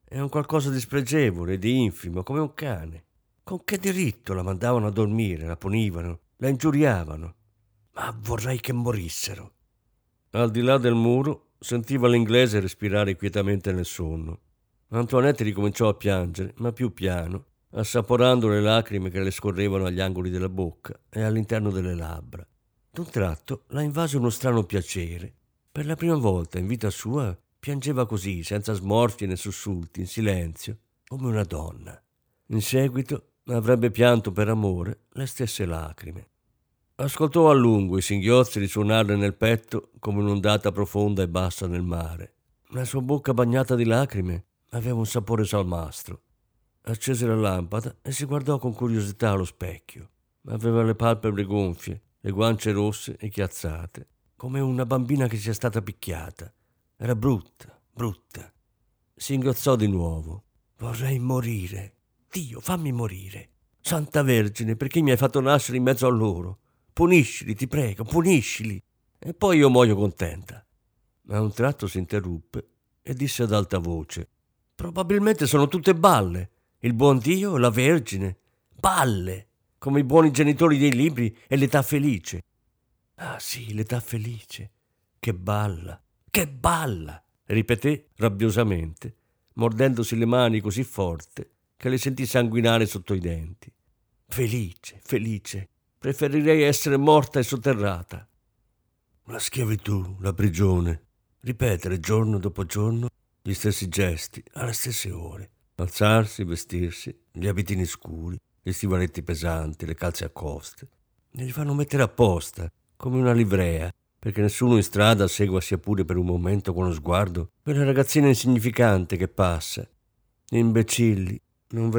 era un qualcosa di spregevole, di infimo, come un cane. Con che diritto la mandavano a dormire, la punivano, la ingiuriavano? Ma vorrei che morissero. Al di là del muro, sentiva l'inglese respirare quietamente nel sonno. Antoinette ricominciò a piangere, ma più piano, assaporando le lacrime che le scorrevano agli angoli della bocca e all'interno delle labbra. D'un tratto la invase uno strano piacere. Per la prima volta in vita sua piangeva così, senza smorfie né sussulti, in silenzio, come una donna. In seguito avrebbe pianto per amore le stesse lacrime. Ascoltò a lungo i singhiozzi risuonare nel petto come un'ondata profonda e bassa nel mare. La sua bocca bagnata di lacrime aveva un sapore salmastro. Accese la lampada e si guardò con curiosità allo specchio. Aveva le palpebre gonfie, le guance rosse e chiazzate, come una bambina che sia stata picchiata. Era brutta, brutta. Si inghiozzò di nuovo. «Vorrei morire! Dio, fammi morire! Santa Vergine, perché mi hai fatto nascere in mezzo a loro?» Puniscili, ti prego, puniscili. E poi io muoio contenta. A un tratto si interruppe e disse ad alta voce: Probabilmente sono tutte balle. Il buon Dio, la Vergine. Balle. Come i buoni genitori dei libri e l'età felice. Ah, sì, l'età felice. Che balla. Che balla. ripeté rabbiosamente, mordendosi le mani così forte che le sentì sanguinare sotto i denti. Felice, felice. Preferirei essere morta e sotterrata. La schiavitù, la prigione. Ripetere giorno dopo giorno gli stessi gesti, alle stesse ore: alzarsi, vestirsi, gli abitini scuri, gli stivaletti pesanti, le calze a costa. Ne gli fanno mettere apposta, come una livrea, perché nessuno in strada segua sia pure per un momento con lo sguardo quella ragazzina insignificante che passa. Ne imbecilli. Non